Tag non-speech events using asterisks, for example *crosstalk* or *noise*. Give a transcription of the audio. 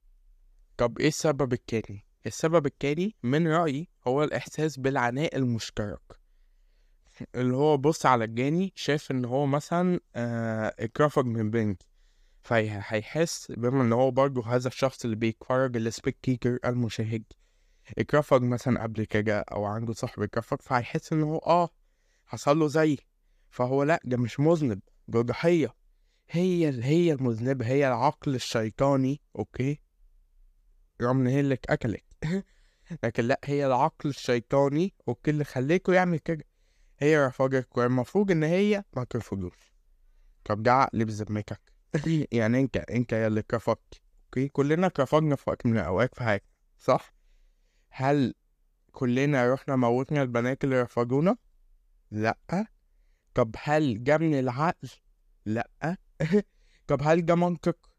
طب إيه السبب التالي السبب التالي من رأيي هو الإحساس بالعناء المشترك اللي هو بص على الجاني شاف إن هو مثلا اه إكرفج من بنت فهيحس بما إن هو برضه هذا الشخص اللي بيتفرج السبيكتيكر المشاهد. اكرفض مثلا قبل كده او عنده صاحب اكرفض فهيحس انه اه حصله له زي فهو لا ده مش مذنب ده ضحيه هي هي المذنب هي العقل الشيطاني اوكي هي اللي اكلك لكن لا هي العقل الشيطاني اوكي اللي خليكوا يعمل كده هي رفاجك المفروض ان هي ما ترفضوش طب ده عقل بذمتك يعني انت انت يا اللي اوكي كلنا كفجنا في وقت من الاوقات في حاجه صح؟ هل كلنا رحنا موتنا البنات اللي رفضونا؟ لا طب هل جابني العقل؟ لا طب *applause* هل جا منطق؟